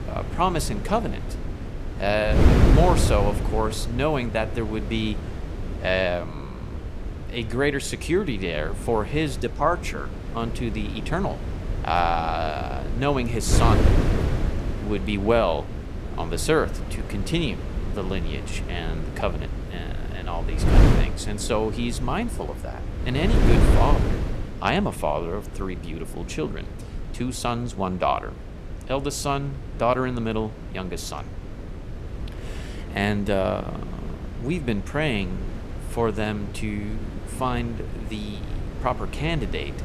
a promise and covenant uh, more so of course knowing that there would be um, a greater security there for his departure unto the eternal uh, knowing his son would be well on this earth to continue the lineage and the covenant and, and all these kind of things. And so he's mindful of that. And any good father, I am a father of three beautiful children two sons, one daughter. Eldest son, daughter in the middle, youngest son. And uh, we've been praying. For them to find the proper candidate